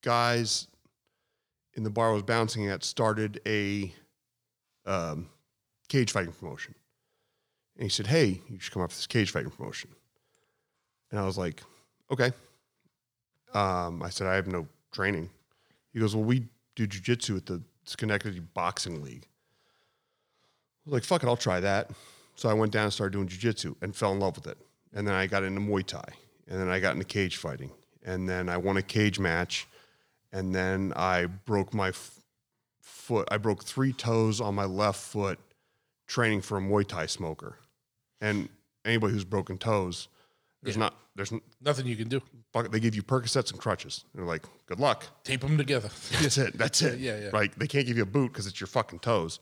guys in the bar i was bouncing at started a um, cage fighting promotion. and he said, hey, you should come up with this cage fighting promotion. and i was like, okay. Um, i said, i have no training. he goes, well, we do jiu-jitsu at the schenectady boxing league. i was like, fuck it, i'll try that. so i went down and started doing jiu-jitsu and fell in love with it. And then I got into muay thai, and then I got into cage fighting, and then I won a cage match, and then I broke my f- foot. I broke three toes on my left foot training for a muay thai smoker. And anybody who's broken toes, there's yeah. not there's n- nothing you can do. they give you Percocets and crutches. They're like, good luck. Tape them together. That's it. That's it. Yeah, yeah. Like yeah. right? they can't give you a boot because it's your fucking toes.